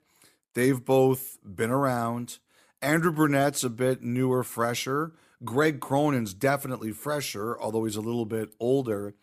They've both been around. Andrew Burnett's a bit newer, fresher. Greg Cronin's definitely fresher, although he's a little bit older.